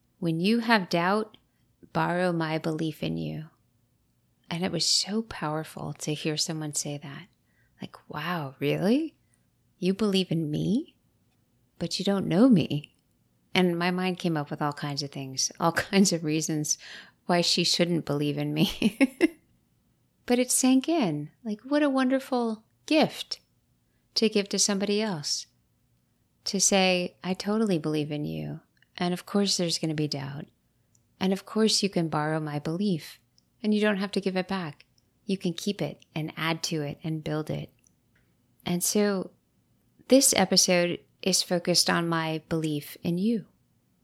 When you have doubt, borrow my belief in you. And it was so powerful to hear someone say that. Like, wow, really? You believe in me? But you don't know me. And my mind came up with all kinds of things, all kinds of reasons why she shouldn't believe in me. but it sank in. Like, what a wonderful gift to give to somebody else to say, I totally believe in you. And of course, there's going to be doubt. And of course, you can borrow my belief and you don't have to give it back. You can keep it and add to it and build it. And so this episode. Is focused on my belief in you.